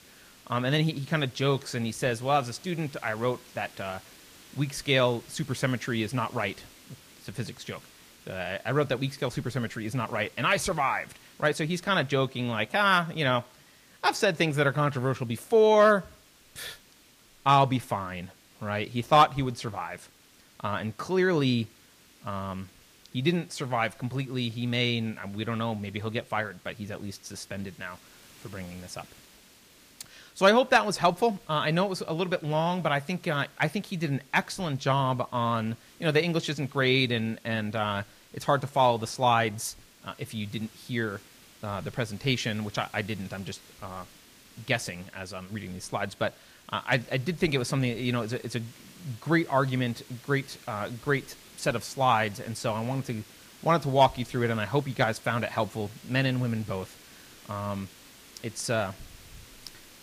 um, and then he, he kind of jokes and he says well as a student i wrote that uh, weak scale supersymmetry is not right it's a physics joke uh, i wrote that weak scale supersymmetry is not right and i survived right so he's kind of joking like ah you know i've said things that are controversial before Pfft. i'll be fine right he thought he would survive uh, and clearly um, he didn't survive completely he may we don't know maybe he'll get fired but he's at least suspended now for bringing this up so i hope that was helpful uh, i know it was a little bit long but i think uh, i think he did an excellent job on you know the english isn't great and and uh, it's hard to follow the slides uh, if you didn't hear uh, the presentation which i, I didn't i'm just uh, Guessing as I'm reading these slides, but uh, I, I did think it was something. You know, it's a, it's a great argument, great, uh, great set of slides, and so I wanted to wanted to walk you through it, and I hope you guys found it helpful, men and women both. Um, it's a,